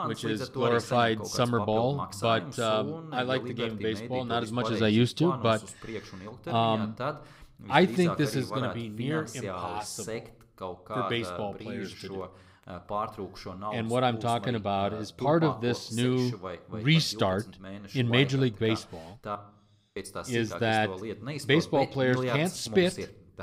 which is glorified summer ball. But um, I like the game of baseball not as much as I used to. But um, I think this is going to be near impossible for baseball players to do. And what I'm talking about is part of this new restart in Major League Baseball is that baseball players can't spit